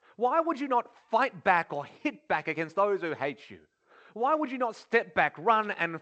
Why would you not fight back or hit back against those who hate you? Why would you not step back, run, and